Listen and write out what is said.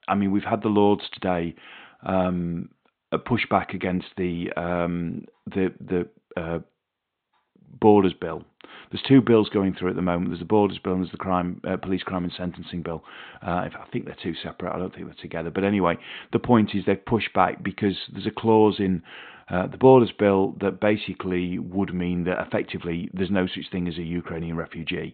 I mean, we've had the Lords today um, push back against the um, the the. Uh Borders bill. There's two bills going through at the moment. There's the Borders bill. and There's the Crime uh, Police Crime and Sentencing Bill. Uh, if, I think they're two separate. I don't think they're together. But anyway, the point is they've pushed back because there's a clause in uh, the Borders Bill that basically would mean that effectively there's no such thing as a Ukrainian refugee.